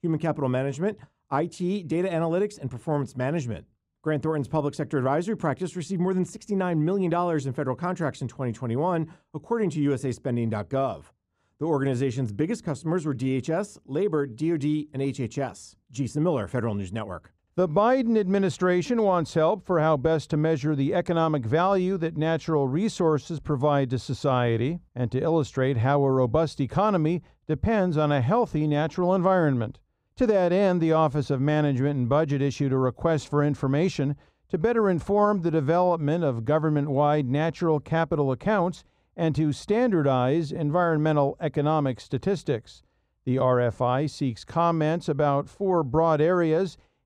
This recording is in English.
human capital management, IT, data analytics, and performance management. Grant Thornton's public sector advisory practice received more than $69 million in federal contracts in 2021, according to USAspending.gov. The organization's biggest customers were DHS, Labor, DoD, and HHS. Jason Miller, Federal News Network. The Biden administration wants help for how best to measure the economic value that natural resources provide to society and to illustrate how a robust economy depends on a healthy natural environment to that end the office of management and budget issued a request for information to better inform the development of government-wide natural capital accounts and to standardize environmental economic statistics the rfi seeks comments about four broad areas